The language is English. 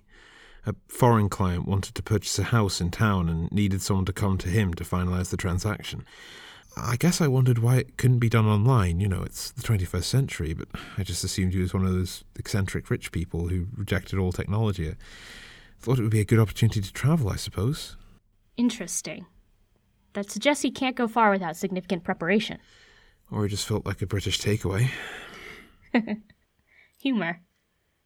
A foreign client wanted to purchase a house in town and needed someone to come to him to finalize the transaction. I guess I wondered why it couldn't be done online, you know, it's the 21st century, but I just assumed he was one of those eccentric rich people who rejected all technology. Thought it would be a good opportunity to travel, I suppose. Interesting. That suggests he can't go far without significant preparation. Or he just felt like a British takeaway. Humor.